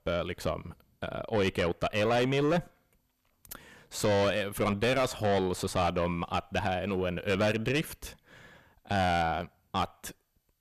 äh, liksom, äh, Oikeutta Elaimille. Så från deras håll så sa de att det här är nog en överdrift. Att